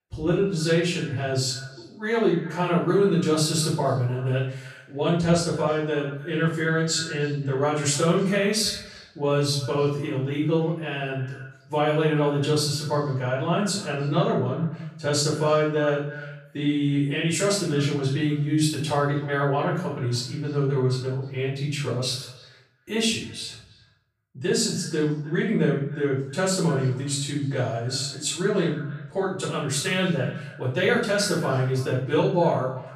politicization has really kind of ruined the Justice Department, and that one testified that interference in the Roger Stone case was both illegal and violated all the Justice Department guidelines. And another one testified that. The antitrust division was being used to target marijuana companies, even though there was no antitrust issues. This is reading the reading the testimony of these two guys. It's really important to understand that what they are testifying is that Bill Barr